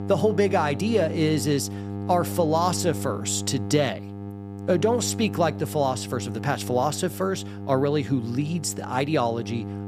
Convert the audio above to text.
the whole big idea is is our philosophers today uh, don't speak like the philosophers of the past. Philosophers are really who leads the ideology